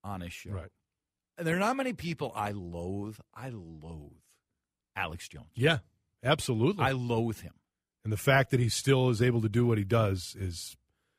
on a show. Right. And there are not many people I loathe, I loathe Alex Jones. Yeah. Absolutely. I loathe him. And the fact that he still is able to do what he does is